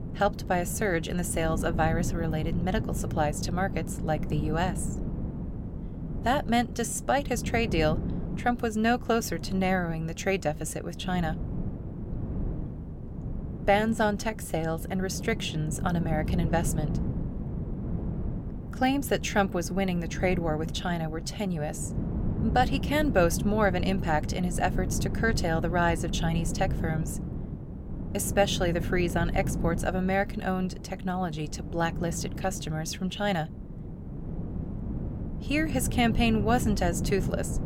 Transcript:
helped by a surge in the sales of virus related medical supplies to markets like the U.S. That meant, despite his trade deal, Trump was no closer to narrowing the trade deficit with China. Bans on tech sales and restrictions on American investment. Claims that Trump was winning the trade war with China were tenuous. But he can boast more of an impact in his efforts to curtail the rise of Chinese tech firms, especially the freeze on exports of American owned technology to blacklisted customers from China. Here, his campaign wasn't as toothless,